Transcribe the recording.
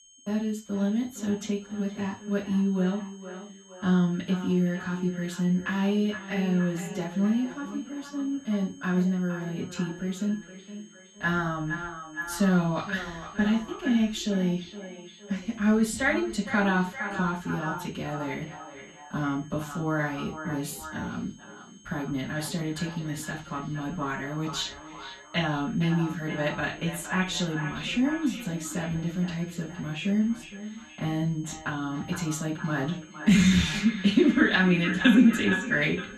that is the limit so take with that what you will um if you're a coffee person i, I was definitely a coffee person and I was never really a tea person um so, but I think I actually I, I was starting to cut off coffee altogether um before I was um pregnant. I started taking this stuff called mud water, which um maybe you've heard of it, but it's actually mushrooms. It's like seven different types of mushrooms and um it tastes like mud. I mean, it doesn't taste great.